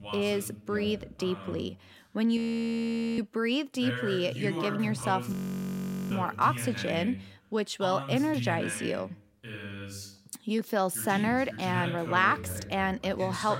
is breathe deeply when you breathe deeply you're giving yourself more oxygen which will energize you you feel centered and relaxed and it will